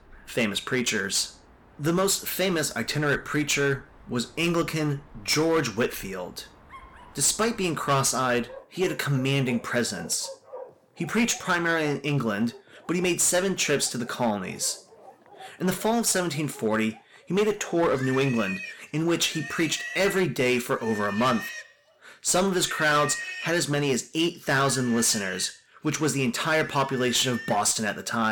Famous Preachers. The most famous itinerant preacher was Anglican George Whitfield. Despite being cross eyed, he had a commanding presence. He preached primarily in England. But he made seven trips to the colonies. In the fall of 1740, he made a tour of New England, in which he preached every day for over a month. Some of his crowds had as many as 8,000 listeners, which was the entire population of Boston at the